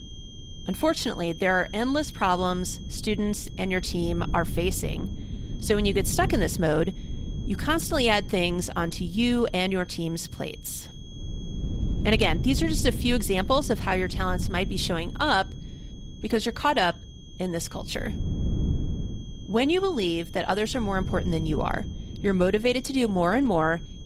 Unfortunately, there are endless problems students and your team are facing. So, when you get stuck in this mode, you constantly add things onto you and your team's plates. And again, these are just a few examples of how your talents might be showing up because you're caught up in this culture. When you believe that others are more important than you are, you're motivated to do more and more,